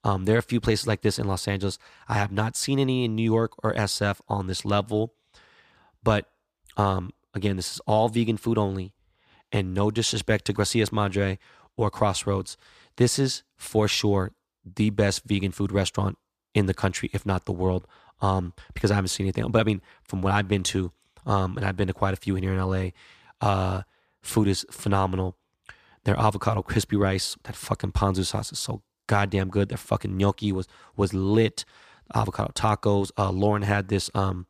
um, there are a few places like this in los angeles i have not seen any in new york or sf on this level but um, again, this is all vegan food only, and no disrespect to Gracias Madre or Crossroads. This is for sure the best vegan food restaurant in the country, if not the world. Um, because I haven't seen anything. But I mean, from what I've been to, um, and I've been to quite a few in here in LA. Uh, food is phenomenal. Their avocado crispy rice, that fucking ponzu sauce is so goddamn good. Their fucking gnocchi was was lit. Avocado tacos. Uh, Lauren had this um,